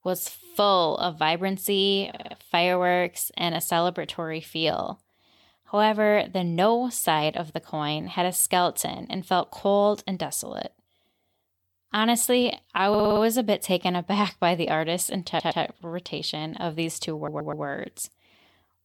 was full of vibrancy, fireworks, and a celebratory feel. However, the no side of the coin had a skeleton and felt cold and desolate. Honestly, I was a bit taken aback by the artist's interpretation of these two words.